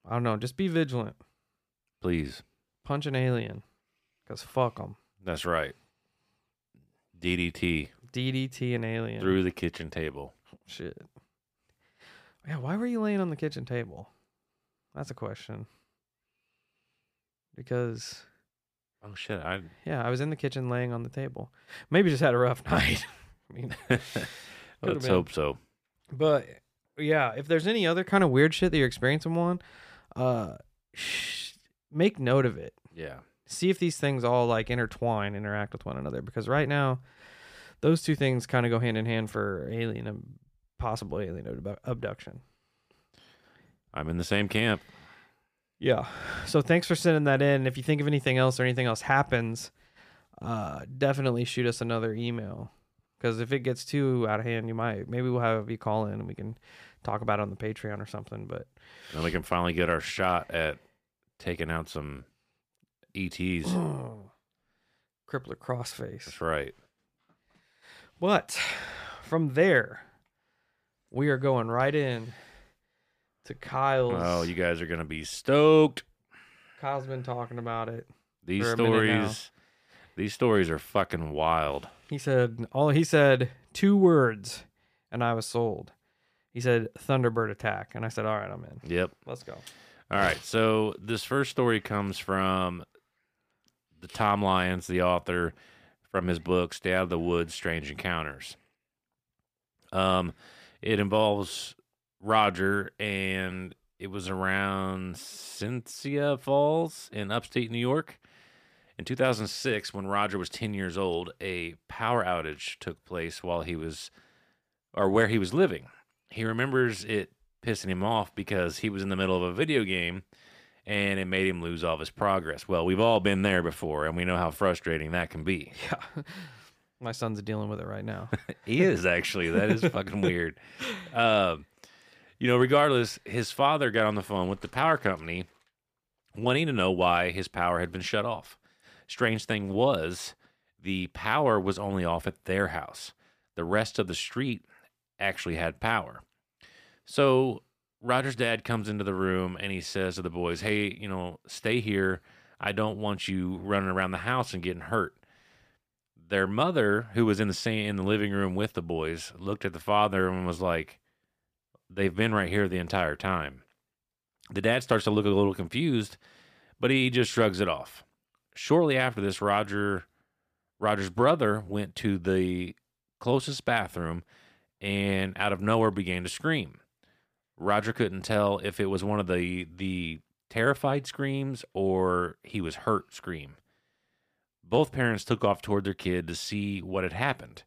I don't know. Just be vigilant. Please punch an alien, because fuck them. That's right. DDT. DDT an alien through the kitchen table. Shit. Yeah. Why were you laying on the kitchen table? That's a question, because. Oh shit! I yeah, I was in the kitchen laying on the table. Maybe just had a rough night. I mean, let hope so. But yeah, if there's any other kind of weird shit that you're experiencing, one, uh sh- make note of it. Yeah, see if these things all like intertwine, interact with one another, because right now, those two things kind of go hand in hand for alien, possibly alien, abduction. I'm in the same camp. Yeah. So thanks for sending that in. If you think of anything else or anything else happens, uh, definitely shoot us another email. Because if it gets too out of hand, you might. Maybe we'll have a call in and we can talk about it on the Patreon or something. But Then we can finally get our shot at taking out some ETs. Crippler Crossface. That's right. But from there, we are going right in. Kyle's... Oh, you guys are gonna be stoked! Kyle's been talking about it. These stories, these stories are fucking wild. He said, "All he said two words, and I was sold." He said, "Thunderbird attack," and I said, "All right, I'm in." Yep, let's go. All right, so this first story comes from the Tom Lyons, the author from his book "Stay Out of the Woods: Strange Encounters." Um, it involves. Roger and it was around Cynthia Falls in upstate New York. In two thousand six when Roger was ten years old, a power outage took place while he was or where he was living. He remembers it pissing him off because he was in the middle of a video game and it made him lose all of his progress. Well, we've all been there before and we know how frustrating that can be. Yeah. My son's dealing with it right now. he is actually. That is fucking weird. Um uh, you know regardless his father got on the phone with the power company wanting to know why his power had been shut off strange thing was the power was only off at their house the rest of the street actually had power. so rogers dad comes into the room and he says to the boys hey you know stay here i don't want you running around the house and getting hurt their mother who was in the same in the living room with the boys looked at the father and was like they've been right here the entire time the dad starts to look a little confused but he just shrugs it off shortly after this roger roger's brother went to the closest bathroom and out of nowhere began to scream roger couldn't tell if it was one of the the terrified screams or he was hurt scream both parents took off toward their kid to see what had happened